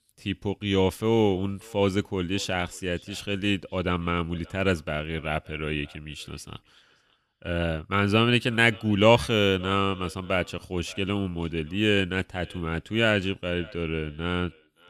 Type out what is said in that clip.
تیپ و قیافه و اون فاز کلی شخصیتیش خیلی آدم معمولی تر از بقیه رپرهایی که میشناسم منظورم اینه که نه گولاخه نه مثلا بچه خوشگل اون مدلیه نه تتو توی عجیب غریب داره نه